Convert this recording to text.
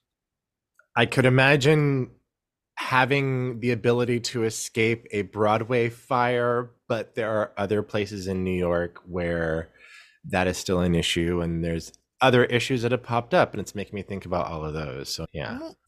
I could imagine having the ability to escape a Broadway fire. But there are other places in New York where that is still an issue. And there's, other issues that have popped up, and it's making me think about all of those. So, yeah,